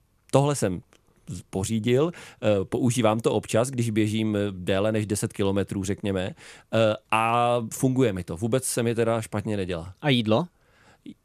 Tohle jsem pořídil, používám to občas, když běžím déle než 10 kilometrů, řekněme, a funguje mi to. Vůbec se mi teda špatně nedělá. A jídlo?